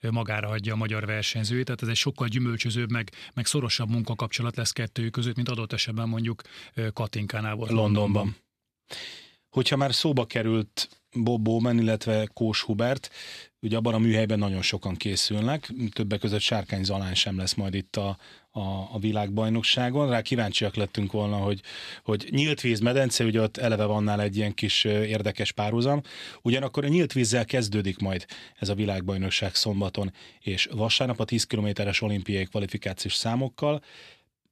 magára hagyja a magyar versenyzőt, Tehát ez egy sokkal gyümölcsözőbb, meg, meg szorosabb munkakapcsolat lesz kettőjük között, mint adott esetben mondjuk Katinkánál volt. Londonban. Van. Hogyha már szóba került Bob Bowman, illetve Kós Hubert, ugye abban a műhelyben nagyon sokan készülnek, többek között Sárkány Zalán sem lesz majd itt a, a, a világbajnokságon. Rá kíváncsiak lettünk volna, hogy, hogy nyílt vízmedence, ugye ott eleve vannál egy ilyen kis érdekes párhuzam. Ugyanakkor a nyílt vízzel kezdődik majd ez a világbajnokság szombaton és vasárnap a 10 kilométeres olimpiai kvalifikációs számokkal.